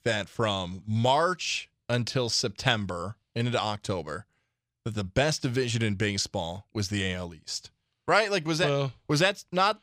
that from March until September into October that the best division in baseball was the AL East. Right? Like was that uh, was that not